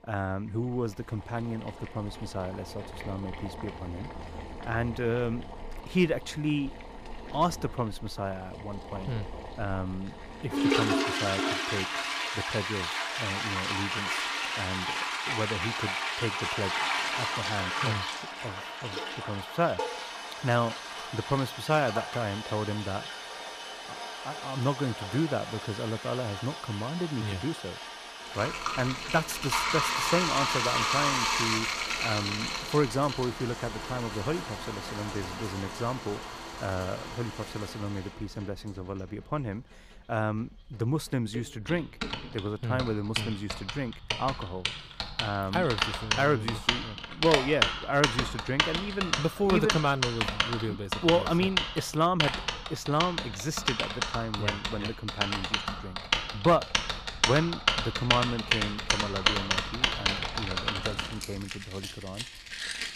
Um, who was the companion of the promised Messiah, a.s. A.s. A.s. may peace be upon him. And um, he'd actually asked the promised Messiah at one point mm. um, if the promised Messiah could take the pledge of uh, you know allegiance and whether he could take the pledge at the hands mm. of, the, of, of the Promised Messiah. Now, the Promised Messiah at that time told him that, I, I, I'm not going to do that because Allah Ta'ala has not commanded me yeah. to do so, right? And that's the, that's the same answer that I'm trying to, um, for example, if you look at the time of the Holy Prophet Sallallahu there's, there's an example, uh, Holy Prophet Sallallahu may the peace and blessings of Allah be upon him. Um, the Muslims used to drink. There was a time mm. where the Muslims mm. used to drink alcohol. Um, Arabs used to. Uh, Arabs was, used to. Yeah. Well, yeah. Arabs used to drink, and even before even, the commandment was revealed. Basically, well, yes, I yeah. mean, Islam had Islam existed at the time when, yeah, when yeah. the companions used to drink, but when the commandment came from Allah the Almighty, and you know, the injunction came into the Holy Quran,